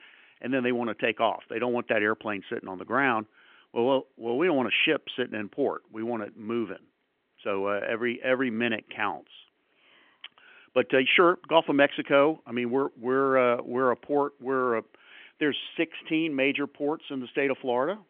and then they want to take off. They don't want that airplane sitting on the ground. Well, well, well we don't want a ship sitting in port. We want it moving. So uh, every every minute counts. But uh, sure, Gulf of Mexico, I mean we're we're uh, we're a port, we're a there's 16 major ports in the state of Florida,